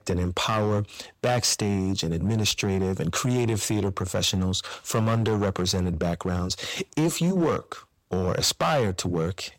and empower backstage and administrative and creative theater professionals from underrepresented backgrounds. If you work or aspire to work